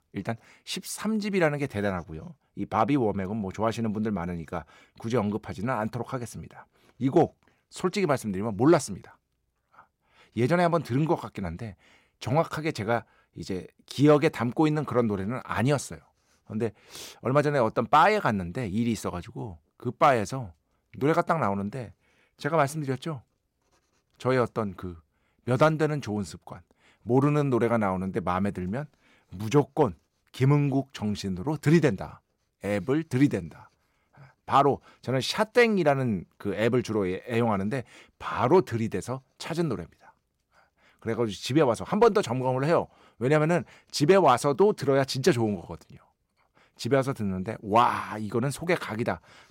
일단 13집이라는 게 대단하고요. 이 바비 맥은뭐 좋아하시는 분들 많으니까 굳이 언급하지는 않도록 하겠습니다. 이곡 솔직히 말씀드리면 몰랐습니다. 예전에 한번 들은 것 같긴 한데, 정확하게 제가 이제 기억에 담고 있는 그런 노래는 아니었어요. 그런데 얼마 전에 어떤 바에 갔는데, 일이 있어가지고, 그 바에서 노래가 딱 나오는데, 제가 말씀드렸죠? 저의 어떤 그몇안 되는 좋은 습관, 모르는 노래가 나오는데 마음에 들면, 무조건 김은국 정신으로 들이댄다. 앱을 들이댄다. 바로, 저는 샤땡이라는 그 앱을 주로 애용하는데, 바로 들이대서 찾은 노래입니다. 그래가지고 집에 와서 한번더 점검을 해요. 왜냐면은 집에 와서도 들어야 진짜 좋은 거거든요. 집에 와서 듣는데 와 이거는 소개 각이다